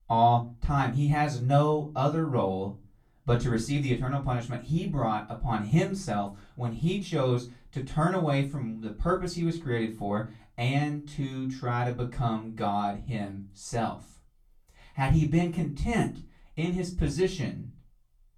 all. Time. He has no other role but to receive the eternal punishment he brought upon himself when he chose to turn away from the purpose he was created for and to try to become God himself. Had he been content in his position,